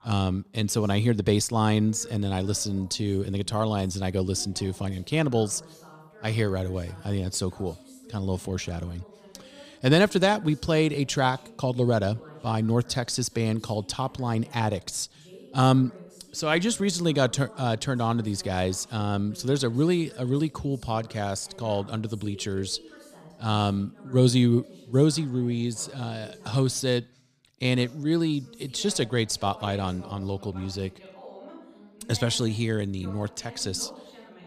Um and so when I hear the bass lines and then I listen to and the guitar lines and I go listen to Fine Young Cannibals, I hear it right away. I think mean, that's so cool. It's kind of a little foreshadowing. And then after that, we played a track called Loretta by North Texas band called Topline Addicts. Um, so I just recently got ter- uh, turned on to these guys. Um, so there's a really a really cool podcast called Under the Bleachers. Um, Rosie Rosie Ruiz uh, hosts it, and it really it's just a great spotlight on on local music, especially here in the North Texas